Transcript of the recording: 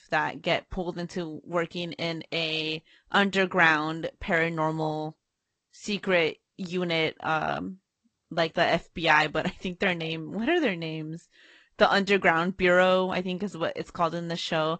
that get pulled into working in a underground paranormal secret unit um like the FBI but i think their name what are their names the underground bureau i think is what it's called in the show